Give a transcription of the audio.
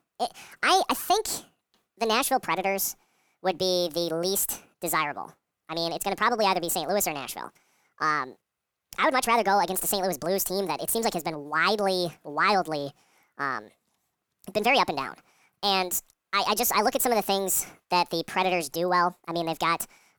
it, I I think the Nashville Predators would be the least desirable. I mean, it's gonna probably either be St. Louis or Nashville. Um I would much rather go against the St. Louis Blues team that it seems like has been widely, wildly um been very up and down. And I, I just I look at some of the things that the Predators do well. I mean, they've got